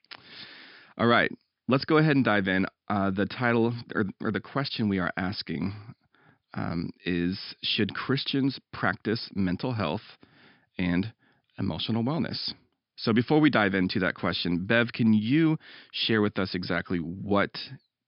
all right let's go ahead and dive in uh, the title or, or the question we are asking um, is should Christians practice mental health and emotional wellness? So before we dive into that question, Bev, can you share with us exactly what